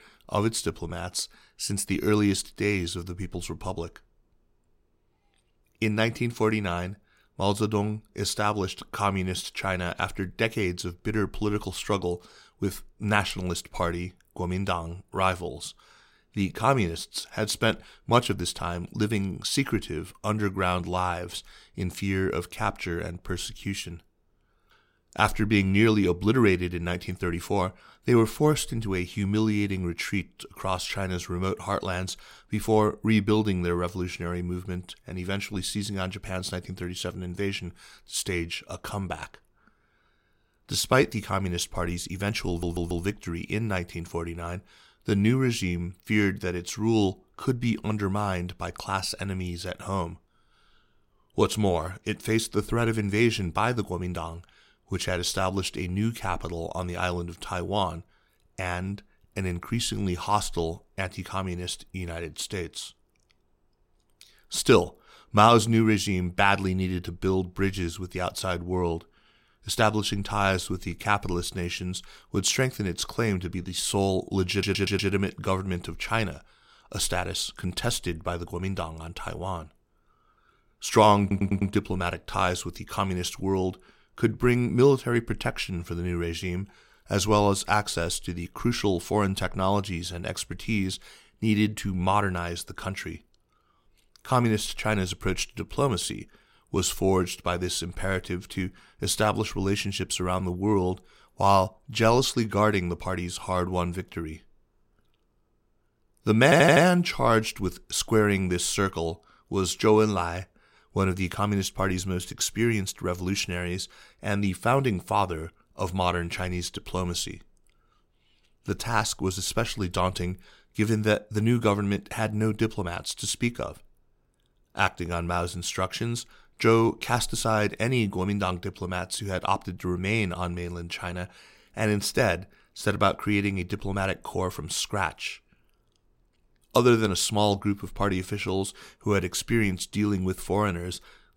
of its diplomats since the earliest days of the People's Republic. In 1949, Mao Zedong established communist China after decades of bitter political struggle with Nationalist Party, Kuomintang, rivals. The communists had spent much of this time living secretive, underground lives in fear of capture and persecution. After being nearly obliterated in 1934, they were forced into a humiliating retreat across China's remote heartlands before rebuilding their revolutionary movement and eventually seizing on Japan's 1937 invasion to stage a comeback. Despite the Communist Party's eventual victory in 1949, the new regime feared that its rule could be undermined by class enemies at home. What's more, it faced the threat of invasion by the Kuomintang. Which had established a new capital on the island of Taiwan, and an increasingly hostile anti communist United States. Still, Mao's new regime badly needed to build bridges with the outside world. Establishing ties with the capitalist nations would strengthen its claim to be the sole legitimate government of China, a status contested by the Kuomintang on Taiwan. Strong diplomatic ties with the communist world. Could bring military protection for the new regime, as well as access to the crucial foreign technologies and expertise needed to modernize the country. Communist China's approach to diplomacy was forged by this imperative to establish relationships around the world while jealously guarding the party's hard won victory. The man charged with squaring this circle was Zhou Enlai. One of the Communist Party's most experienced revolutionaries and the founding father of modern Chinese diplomacy. The task was especially daunting given that the new government had no diplomats to speak of. Acting on Mao's instructions, Zhou cast aside any Guomindang diplomats who had opted to remain on mainland China and instead set about creating a diplomatic corps from scratch. Other than a small group of party officials who had experience dealing with foreigners,